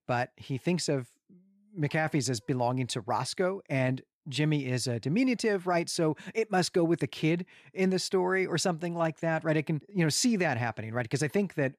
but he thinks of McAfee's as belonging to Roscoe and Jimmy is a diminutive, right? So it must go with a kid in the story or something like that, right? I can, you know, see that happening, right? Because I think that.